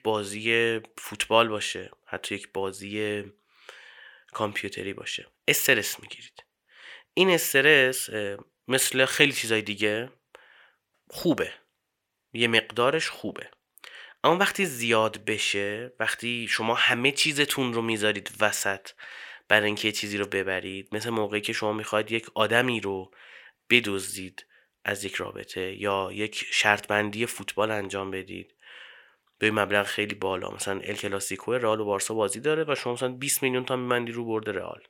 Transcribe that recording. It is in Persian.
بازی فوتبال باشه حتی یک بازی کامپیوتری باشه استرس میگیرید این استرس مثل خیلی چیزای دیگه خوبه یه مقدارش خوبه اما وقتی زیاد بشه وقتی شما همه چیزتون رو میذارید وسط برای اینکه چیزی رو ببرید مثل موقعی که شما میخواید یک آدمی رو بدزدید از یک رابطه یا یک شرط بندی فوتبال انجام بدید به مبلغ خیلی بالا مثلا ال کلاسیکو رئال و بارسا بازی داره و شما مثلا 20 میلیون تا میبندی رو برده رئال